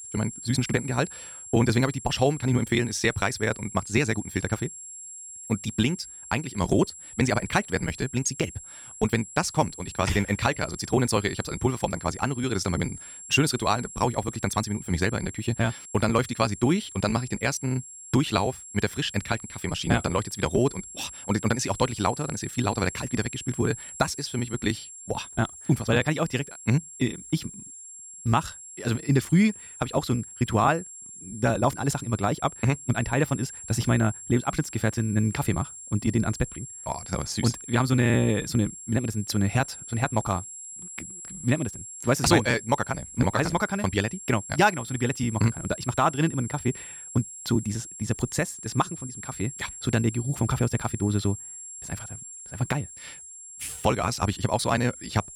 für meinen süßen Studentengehalt. Und deswegen habe ich die Bosch Home, kann ich nur empfehlen. Ist sehr preiswert und macht sehr, sehr guten Filterkaffee. Und die blinkt eigentlich immer rot. Wenn sie aber entkalkt werden möchte, blinkt sie gelb. Und wenn das kommt und ich quasi den Entkalker, also Zitronensäure, ich habe es in Pulverform dann quasi anrühre, das ist dann bei mir ein, Schönes Ritual, da brauche ich auch wirklich dann 20 Minuten für mich selber in der Küche. Ja. Und dann läuft die quasi durch, und dann mache ich den ersten Durchlauf mit der frisch entkalten Kaffeemaschine. Ja. Und dann leuchtet jetzt wieder rot und, boah, und, und dann ist sie auch deutlich lauter, dann ist sie viel lauter, weil der kalt wieder weggespült wurde. Das ist für mich wirklich boah, ja. unfassbar. Weil da kann ich auch direkt mhm. Ich mache, also in der Früh habe ich auch so ein Ritual. Da laufen alle Sachen immer gleich ab. Mhm. Und ein Teil davon ist, dass ich meiner Lebensabschnittsgefährtin einen Kaffee mache und ihr den ans Bett bringt. Oh, das ist aber süß. Und wir haben so eine, so eine wie nennt man das denn? So eine Herd, so ein Herdmokka. Wie nennt man das denn? Du weißt, so, meine. äh, kanne Heißt das Mokka? Von Bialetti? Genau. Ja, ja genau, so eine Bialetti-Mokka. Mhm. Und da, ich mache da drinnen immer einen Kaffee. So, dieses, dieser Prozess des Machen von diesem Kaffee, ja. so dann der Geruch vom Kaffee aus der Kaffeedose, so, das, ist einfach, das ist einfach geil. Vollgas habe ich, ich habe auch so eine, ich habe